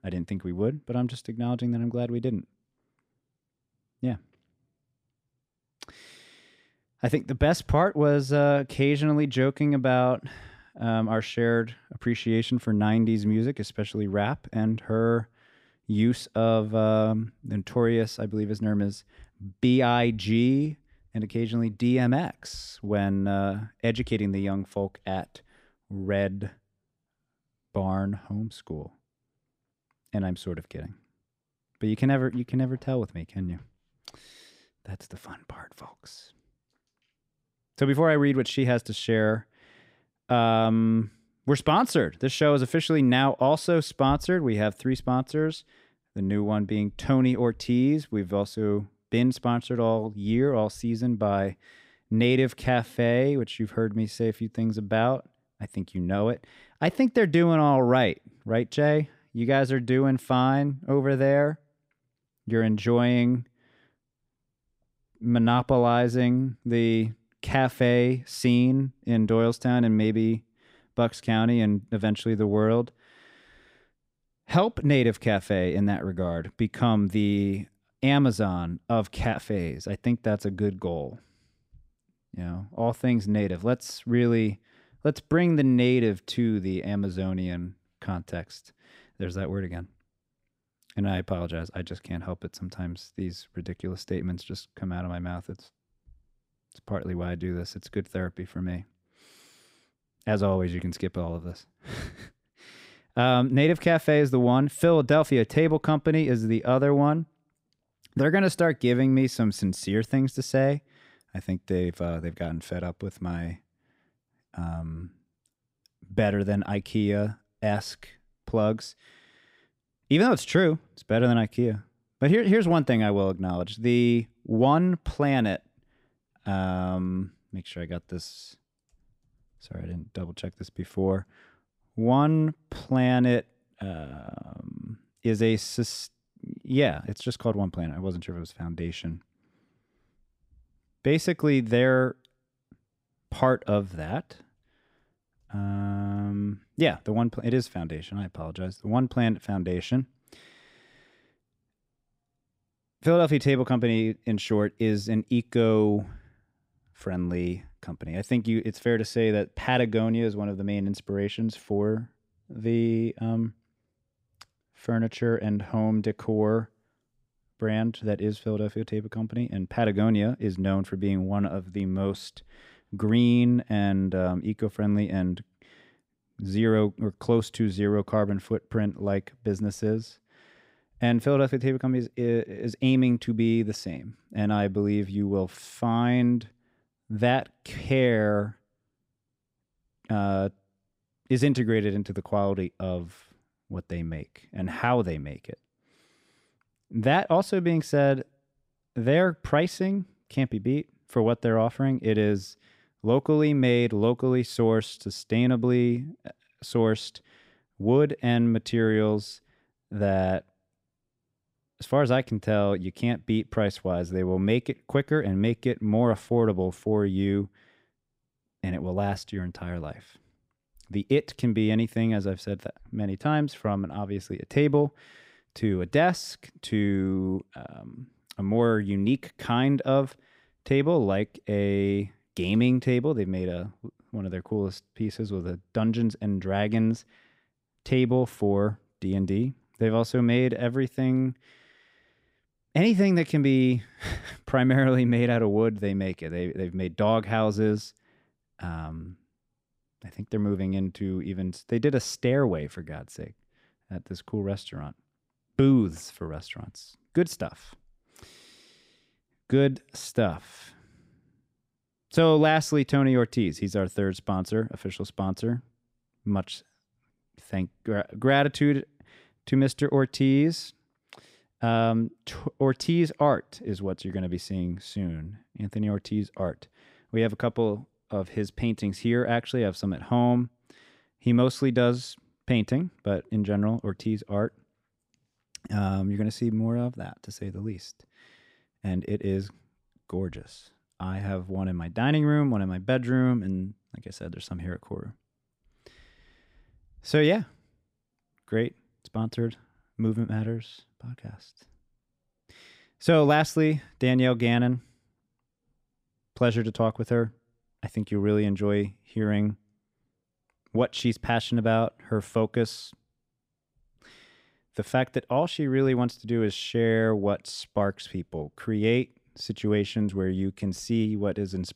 I didn't think we would, but I'm just acknowledging that I'm glad we didn't. Yeah. I think the best part was uh, occasionally joking about um, our shared appreciation for 90s music, especially rap, and her use of um, notorious, I believe his name is B I G and occasionally DMX when uh, educating the young folk at Red barn homeschool and i'm sort of kidding but you can never you can never tell with me can you that's the fun part folks so before i read what she has to share um we're sponsored this show is officially now also sponsored we have three sponsors the new one being tony ortiz we've also been sponsored all year all season by native cafe which you've heard me say a few things about I think you know it. I think they're doing all right, right, Jay? You guys are doing fine over there. You're enjoying monopolizing the cafe scene in Doylestown and maybe Bucks County and eventually the world. Help Native Cafe in that regard become the Amazon of cafes. I think that's a good goal. You know, all things Native. Let's really. Let's bring the native to the Amazonian context. There's that word again, and I apologize. I just can't help it. Sometimes these ridiculous statements just come out of my mouth. It's it's partly why I do this. It's good therapy for me. As always, you can skip all of this. um, native Cafe is the one. Philadelphia Table Company is the other one. They're gonna start giving me some sincere things to say. I think they've uh, they've gotten fed up with my. Um, better than IKEA esque plugs. Even though it's true, it's better than IKEA. But here, here's one thing I will acknowledge: the One Planet. Um, make sure I got this. Sorry, I didn't double check this before. One Planet um, is a. Sus- yeah, it's just called One Planet. I wasn't sure if it was Foundation. Basically, they're. Part of that, um, yeah, the one pl- it is foundation. I apologize. The one planet foundation, Philadelphia Table Company, in short, is an eco-friendly company. I think you, it's fair to say that Patagonia is one of the main inspirations for the um, furniture and home decor brand that is Philadelphia Table Company, and Patagonia is known for being one of the most Green and um, eco friendly and zero or close to zero carbon footprint like businesses. And Philadelphia Table Companies is aiming to be the same. And I believe you will find that care uh, is integrated into the quality of what they make and how they make it. That also being said, their pricing can't be beat for what they're offering. It is Locally made, locally sourced, sustainably sourced wood and materials that, as far as I can tell, you can't beat price wise. They will make it quicker and make it more affordable for you, and it will last your entire life. The it can be anything, as I've said that many times, from an, obviously a table to a desk to um, a more unique kind of table, like a Gaming table they've made a one of their coolest pieces with a dungeons and dragons Table for D&D. They've also made everything Anything that can be primarily made out of wood they make it they, they've made dog houses um, I Think they're moving into even they did a stairway for God's sake at this cool restaurant booths for restaurants good stuff Good stuff so lastly, tony ortiz. he's our third sponsor, official sponsor. much thank gra- gratitude to mr. ortiz. Um, T- ortiz art is what you're going to be seeing soon. anthony ortiz art. we have a couple of his paintings here. actually, i have some at home. he mostly does painting, but in general, ortiz art. Um, you're going to see more of that, to say the least. and it is gorgeous. I have one in my dining room, one in my bedroom, and like I said, there's some here at Cora. So yeah, great sponsored Movement Matters podcast. So lastly, Danielle Gannon, pleasure to talk with her. I think you really enjoy hearing what she's passionate about, her focus, the fact that all she really wants to do is share what sparks people create. Situations where you can see what is